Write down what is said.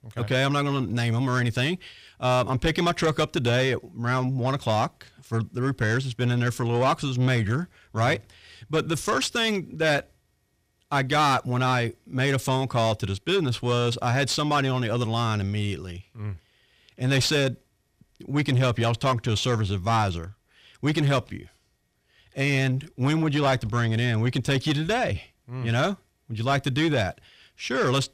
okay, okay? i'm not going to name them or anything uh, I'm picking my truck up today at around 1 o'clock for the repairs. It's been in there for a little while because it's major, right? Mm. But the first thing that I got when I made a phone call to this business was I had somebody on the other line immediately. Mm. And they said, we can help you. I was talking to a service advisor. We can help you. And when would you like to bring it in? We can take you today, mm. you know? Would you like to do that? Sure, let's